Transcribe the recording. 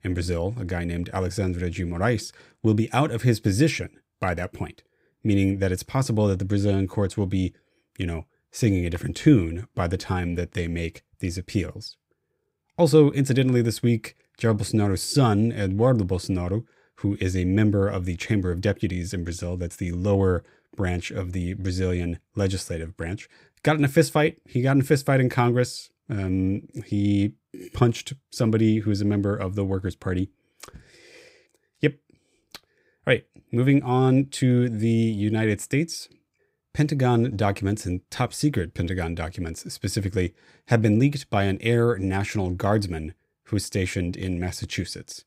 in Brazil, a guy named Alexandre de Moraes, will be out of his position by that point. Meaning that it's possible that the Brazilian courts will be, you know, singing a different tune by the time that they make these appeals. Also, incidentally, this week, Jair Bolsonaro's son Eduardo Bolsonaro, who is a member of the Chamber of Deputies in Brazil, that's the lower Branch of the Brazilian legislative branch. Got in a fistfight. He got in a fistfight in Congress. Um, he punched somebody who's a member of the Workers' Party. Yep. All right, moving on to the United States. Pentagon documents and top secret Pentagon documents, specifically, have been leaked by an Air National Guardsman who was stationed in Massachusetts.